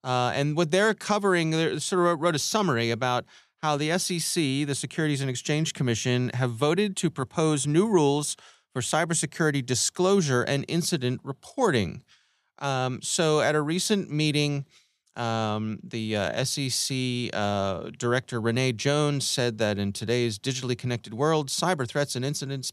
and what they're covering, they sort of wrote a summary about how the SEC, the Securities and Exchange Commission, have voted to propose new rules for cybersecurity disclosure and incident reporting. Um, so at a recent meeting, um, the uh, SEC uh, Director Renee Jones said that in today's digitally connected world, cyber threats and incidents